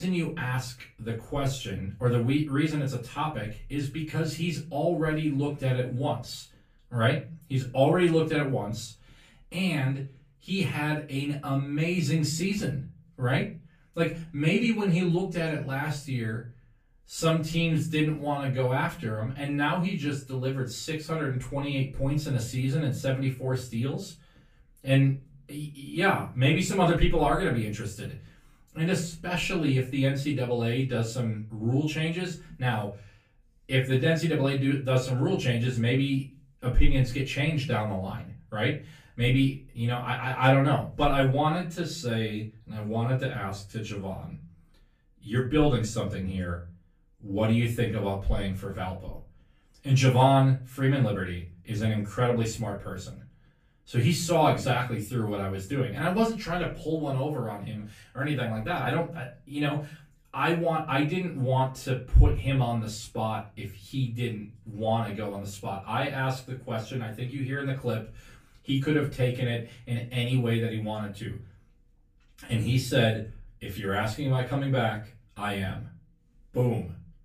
you ask the question or the reason it's a topic is because he's already looked at it once right he's already looked at it once and he had an amazing season right like maybe when he looked at it last year, some teams didn't want to go after him, and now he just delivered six hundred and twenty-eight points in a season and seventy-four steals. And yeah, maybe some other people are going to be interested, and especially if the NCAA does some rule changes. Now, if the NCAA do, does some rule changes, maybe opinions get changed down the line, right? Maybe you know, I I, I don't know, but I wanted to say, and I wanted to ask to Javon, you are building something here. What do you think about playing for Valpo? And Javon Freeman Liberty is an incredibly smart person, so he saw exactly through what I was doing, and I wasn't trying to pull one over on him or anything like that. I don't, I, you know, I want I didn't want to put him on the spot if he didn't want to go on the spot. I asked the question. I think you hear in the clip he could have taken it in any way that he wanted to, and he said, "If you're asking my coming back, I am." Boom.